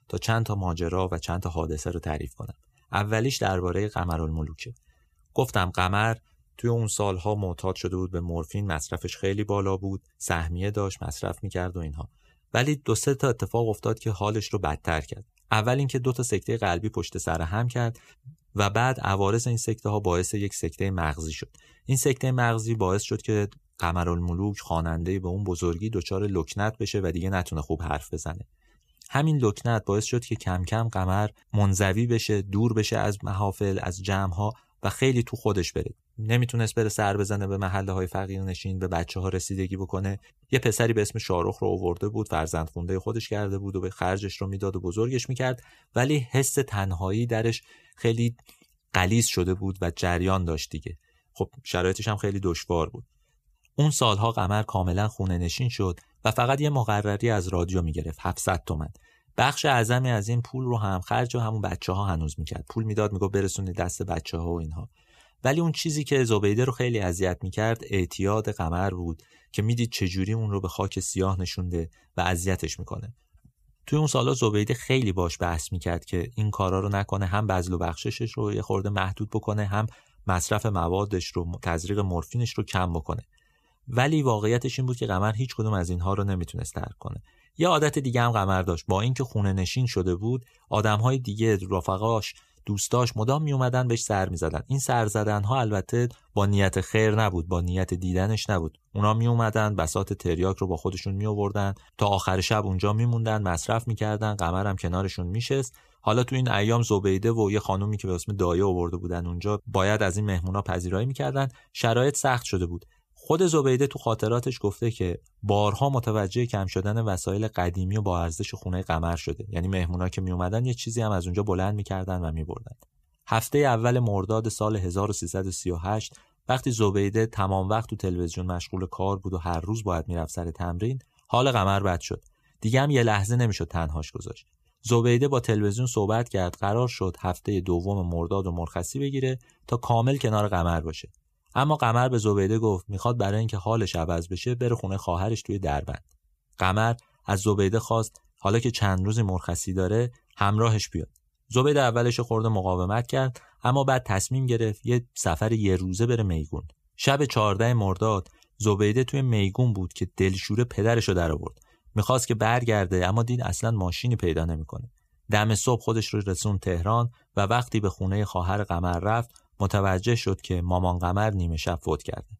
تا چند تا ماجرا و چند تا حادثه رو تعریف کنم. اولیش درباره قمرالملوکه. گفتم قمر توی اون سالها معتاد شده بود به مورفین، مصرفش خیلی بالا بود، سهمیه داشت، مصرف میکرد و اینها. ولی دو سه تا اتفاق افتاد که حالش رو بدتر کرد. اول اینکه دو تا سکته قلبی پشت سر هم کرد و بعد عوارض این سکته ها باعث یک سکته مغزی شد. این سکته مغزی باعث شد که قمرالملوک خواننده به اون بزرگی دچار لکنت بشه و دیگه نتونه خوب حرف بزنه همین لکنت باعث شد که کم کم قمر منزوی بشه دور بشه از محافل از جمع ها و خیلی تو خودش بره نمیتونست بره سر بزنه به محله های فقیر به بچه ها رسیدگی بکنه یه پسری به اسم شارخ رو آورده بود فرزند خونده خودش کرده بود و به خرجش رو میداد و بزرگش میکرد ولی حس تنهایی درش خیلی قلیز شده بود و جریان داشت دیگه خب شرایطش هم خیلی دشوار بود اون سالها قمر کاملا خونه نشین شد و فقط یه مقرری از رادیو میگرفت 700 تومان. بخش اعظمی از این پول رو هم خرج و همون بچه ها هنوز میکرد پول میداد میگو برسونه دست بچه ها و اینها ولی اون چیزی که زبیده رو خیلی اذیت میکرد اعتیاد قمر بود که میدید چجوری اون رو به خاک سیاه نشونده و اذیتش میکنه توی اون سالا زبیده خیلی باش بحث میکرد که این کارا رو نکنه هم بذل و بخششش رو یه خورده محدود بکنه هم مصرف موادش رو تزریق مورفینش رو کم بکنه ولی واقعیتش این بود که قمر هیچ کدوم از اینها رو نمیتونست ترک کنه یه عادت دیگه هم قمر داشت با اینکه خونه نشین شده بود آدمهای دیگه رفقاش دوستاش مدام می اومدن بهش سر می زدن. این سر زدن ها البته با نیت خیر نبود با نیت دیدنش نبود اونا می اومدن بساط تریاک رو با خودشون می تا آخر شب اونجا می موندن، مصرف می کردن قمر هم کنارشون می شست. حالا تو این ایام زبیده و یه خانومی که به اسم دایه آورده بودن اونجا باید از این مهمونا پذیرایی میکردن شرایط سخت شده بود خود زبیده تو خاطراتش گفته که بارها متوجه کم شدن وسایل قدیمی و با ارزش خونه قمر شده یعنی مهمونا که می اومدن یه چیزی هم از اونجا بلند میکردن و میبردن هفته اول مرداد سال 1338 وقتی زبیده تمام وقت تو تلویزیون مشغول کار بود و هر روز باید میرفت سر تمرین حال قمر بد شد دیگه هم یه لحظه نمیشد تنهاش گذاشت زبیده با تلویزیون صحبت کرد قرار شد هفته دوم مرداد و مرخصی بگیره تا کامل کنار قمر باشه اما قمر به زبیده گفت میخواد برای اینکه حالش عوض بشه بره خونه خواهرش توی دربند قمر از زبیده خواست حالا که چند روزی مرخصی داره همراهش بیاد زبیده اولش خورده مقاومت کرد اما بعد تصمیم گرفت یه سفر یه روزه بره میگون شب 14 مرداد زبیده توی میگون بود که دلشوره پدرش رو در آورد میخواست که برگرده اما دید اصلا ماشینی پیدا نمیکنه دم صبح خودش رو رسون تهران و وقتی به خونه خواهر قمر رفت متوجه شد که مامان قمر نیمه شب فوت کرده.